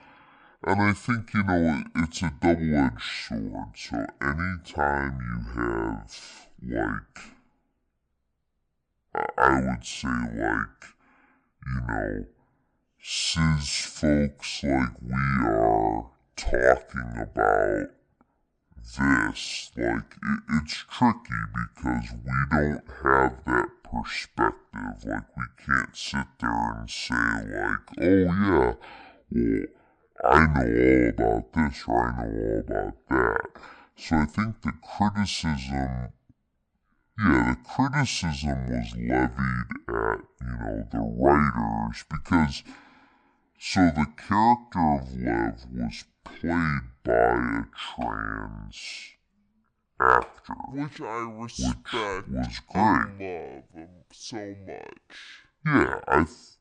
And I think, you know, it's a double edged sword. So, anytime you have, like, I would say, like, you know, cis folks like we are talking about this, like, it's tricky because we don't have that perspective. Like, we can't sit there and say, like, oh, yeah, well, I know all about this or I know all about that. So, I think the criticism. Yeah, the criticism was levied at, you know, the writers because so the character of Lev was played by a trans actor Which I respect which was great. and love so much. Yeah, I th-